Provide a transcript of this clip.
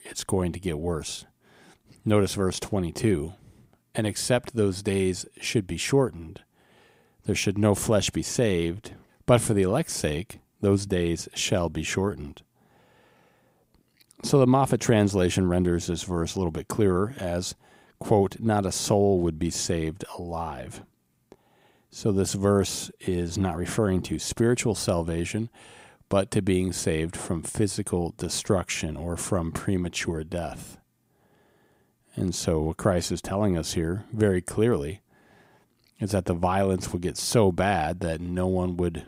it's going to get worse. Notice verse 22 And except those days should be shortened, there should no flesh be saved, but for the elect's sake. Those days shall be shortened. So the Moffat translation renders this verse a little bit clearer as quote, Not a soul would be saved alive. So this verse is not referring to spiritual salvation, but to being saved from physical destruction or from premature death. And so what Christ is telling us here very clearly. Is that the violence would get so bad that no one would